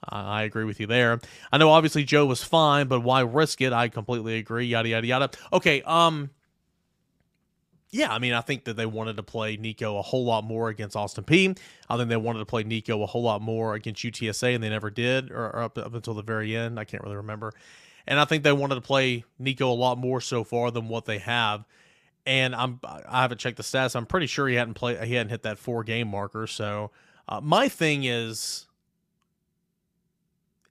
I agree with you there. I know obviously Joe was fine, but why risk it? I completely agree. Yada, yada, yada. Okay. Um, yeah, I mean, I think that they wanted to play Nico a whole lot more against Austin Peay. I think they wanted to play Nico a whole lot more against UTSA, and they never did, or up, up until the very end. I can't really remember. And I think they wanted to play Nico a lot more so far than what they have. And I'm—I haven't checked the stats. I'm pretty sure he hadn't played. He hadn't hit that four-game marker. So uh, my thing is,